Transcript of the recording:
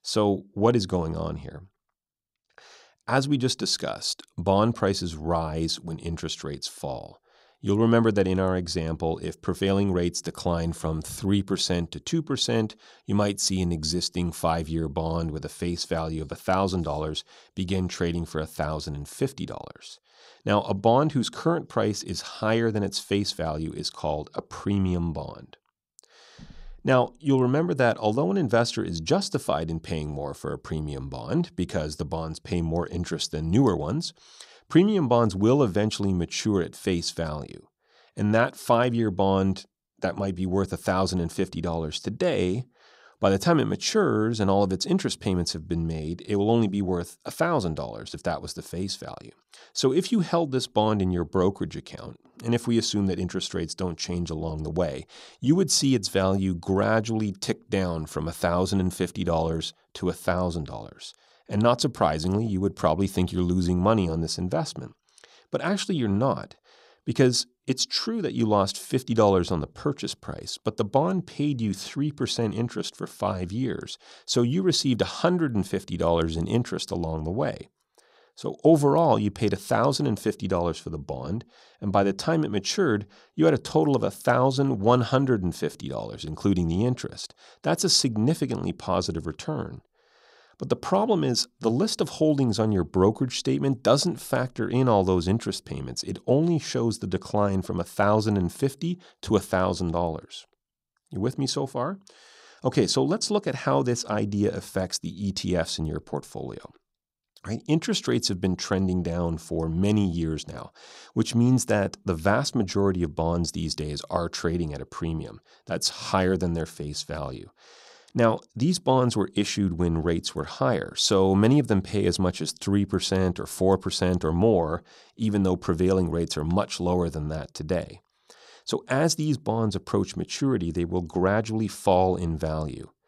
So what is going on here? As we just discussed, bond prices rise when interest rates fall. You'll remember that in our example, if prevailing rates decline from 3% to 2%, you might see an existing five year bond with a face value of $1,000 begin trading for $1,050. Now, a bond whose current price is higher than its face value is called a premium bond. Now, you'll remember that although an investor is justified in paying more for a premium bond because the bonds pay more interest than newer ones. Premium bonds will eventually mature at face value. And that 5-year bond that might be worth $1050 today, by the time it matures and all of its interest payments have been made, it will only be worth $1000 if that was the face value. So if you held this bond in your brokerage account, and if we assume that interest rates don't change along the way, you would see its value gradually tick down from $1050 to $1000. And not surprisingly, you would probably think you're losing money on this investment. But actually, you're not, because it's true that you lost $50 on the purchase price, but the bond paid you 3% interest for five years, so you received $150 in interest along the way. So overall, you paid $1,050 for the bond, and by the time it matured, you had a total of $1,150, including the interest. That's a significantly positive return. But the problem is, the list of holdings on your brokerage statement doesn't factor in all those interest payments. It only shows the decline from $1,050 to $1,000. You with me so far? Okay, so let's look at how this idea affects the ETFs in your portfolio. Right? Interest rates have been trending down for many years now, which means that the vast majority of bonds these days are trading at a premium that's higher than their face value. Now, these bonds were issued when rates were higher, so many of them pay as much as 3% or 4% or more, even though prevailing rates are much lower than that today. So, as these bonds approach maturity, they will gradually fall in value.